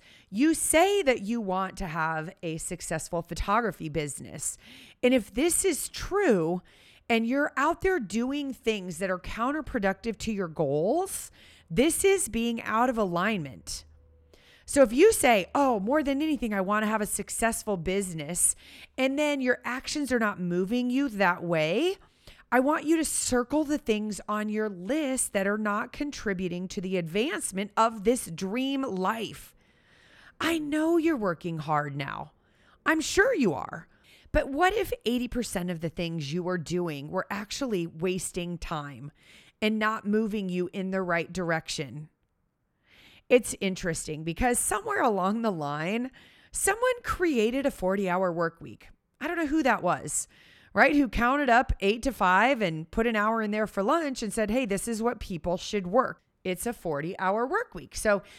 you say that you want to have a successful photography business. And if this is true and you're out there doing things that are counterproductive to your goals, this is being out of alignment. So if you say, oh, more than anything, I want to have a successful business, and then your actions are not moving you that way. I want you to circle the things on your list that are not contributing to the advancement of this dream life. I know you're working hard now. I'm sure you are. But what if 80% of the things you are doing were actually wasting time and not moving you in the right direction? It's interesting because somewhere along the line, someone created a 40-hour work week. I don't know who that was. Right, who counted up eight to five and put an hour in there for lunch and said, Hey, this is what people should work. It's a 40 hour work week. So